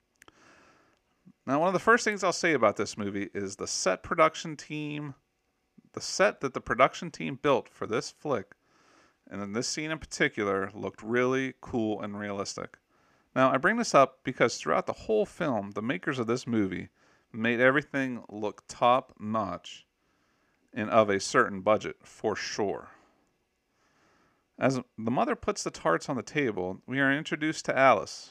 now one of the first things i'll say about this movie is the set production team the set that the production team built for this flick and then this scene in particular looked really cool and realistic now i bring this up because throughout the whole film the makers of this movie made everything look top notch and of a certain budget for sure as the mother puts the tarts on the table, we are introduced to Alice,